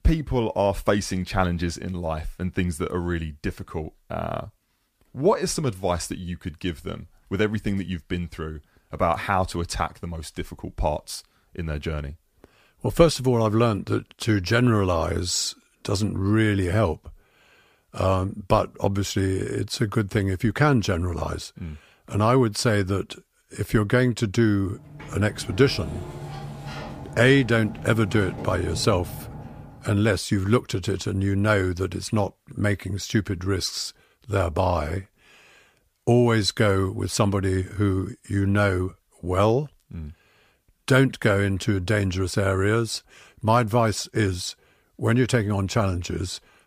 people are facing challenges in life and things that are really difficult uh, what is some advice that you could give them with everything that you've been through about how to attack the most difficult parts in their journey? Well, first of all, I've learned that to generalize doesn't really help. Um, but obviously, it's a good thing if you can generalize. Mm. And I would say that if you're going to do an expedition, A, don't ever do it by yourself unless you've looked at it and you know that it's not making stupid risks thereby. Always go with somebody who you know well. Mm. Don't go into dangerous areas. My advice is when you're taking on challenges,